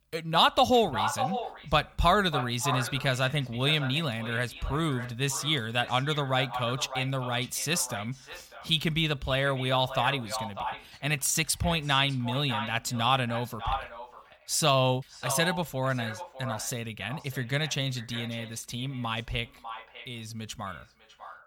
not the whole reason, but part of the reason is because I think William Nylander has proved this year that under the right coach in the right system, he can be the player we all thought he was gonna be. And it's six point nine million, that's not an overpay. So I said it before and I and I'll say it again. If you're gonna change the DNA of this team, my pick is Mitch Marner.